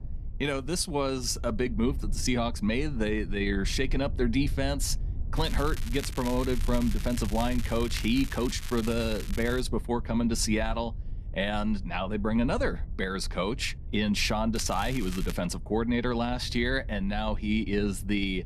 you know this was a big move that the Seahawks made. They they are shaking up their defense. Clint Hurt gets promoted from defensive line coach. He coached for the Bears before coming to Seattle. And now they bring another Bears coach in Sean Desai. He was the defensive coordinator last year, and now he is the